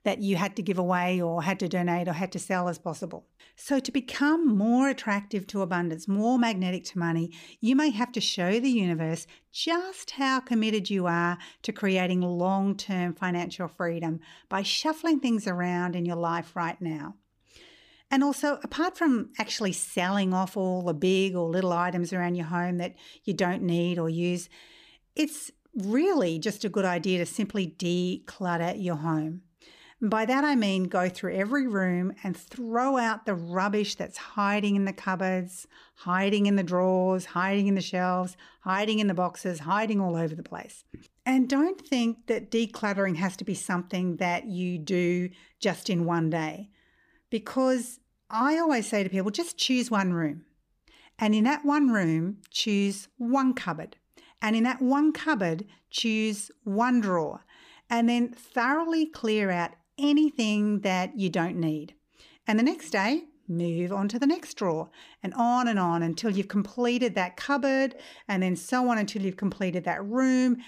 that you had to give away or had to donate or had to sell as possible. So, to become more attractive to abundance, more magnetic to money, you may have to show the universe just how committed you are to creating long term financial freedom by shuffling things around in your life. Life right now. And also, apart from actually selling off all the big or little items around your home that you don't need or use, it's really just a good idea to simply declutter your home by that I mean go through every room and throw out the rubbish that's hiding in the cupboards, hiding in the drawers, hiding in the shelves, hiding in the boxes hiding all over the place. And don't think that decluttering has to be something that you do just in one day. Because I always say to people just choose one room. And in that one room, choose one cupboard. And in that one cupboard, choose one drawer. And then thoroughly clear out Anything that you don't need. And the next day, move on to the next drawer and on and on until you've completed that cupboard and then so on until you've completed that room